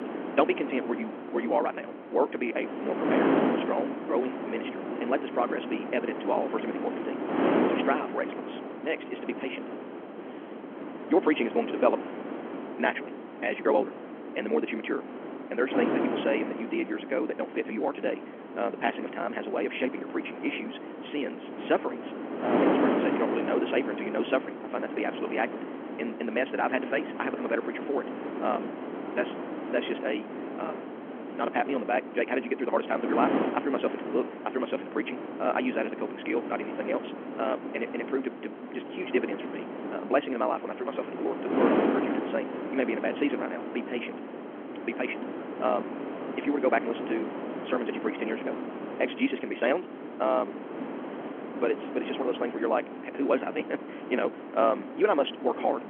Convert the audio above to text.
Don't be content where you where you are right now. Work to be a more prepared, strong, growing minister, and let this progress be evident to all first Timothy four fifteen so strive for excellence, next is to be patient. Your preaching is going to develop naturally as you grow older and the more that you mature and there's things that you will say and that you did years ago that don't fit who you are today. Uh, the passing of time has a way of shaping your preaching issues, sins, sufferings. Uh, Charles Spurgeon said, "You don't really know the Saviour until you know suffering." I find that to be absolutely accurate. In in the mess that I've had to face, I have become a better preacher for it. Um, that's that's just a um, not a pat me on the back, Jake. How did you get through the hardest times of your life? I threw myself into the book. I threw myself into preaching. Uh, I use that as a coping skill, not anything else, uh, and it and it proved to to just huge dividends for me, uh, a blessing into my life when I threw myself into the Lord and through the Word. I want to encourage you to do the same. You may be in a bad season right now. Be patient. Be patient. Um, if you were to go back and listen to sermons that you preached ten years ago, exegesis can be sound. Um, but it's but it's just one of those things where you're like H- who was i then you know um, you and i must work hard